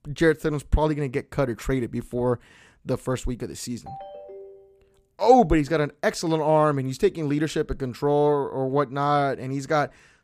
Jared Stidham's probably gonna get cut or traded before the first week of the season. Oh, but he's got an excellent arm, and he's taking leadership and control or whatnot, and he's got